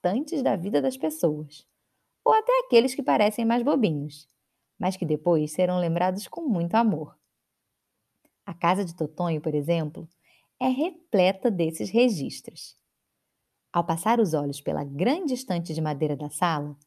da vida das pessoas, ou até aqueles que parecem mais bobinhos. Mas que depois serão lembrados com muito amor. A casa de Totonho, por exemplo, é repleta desses registros. Ao passar os olhos pela grande estante de madeira da sala,